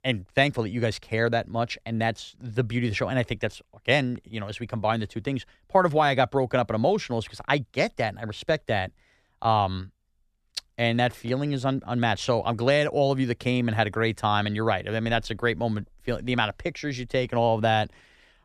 and thankful that you guys care that much and that's the beauty of the show and I think that's again you know as we combine the two things part of why I got broken up and emotional is because I get that and I respect that, um, and that feeling is un- unmatched. So I'm glad all of you that came and had a great time. And you're right. I mean that's a great moment. Feel the amount of pictures you take and all of that.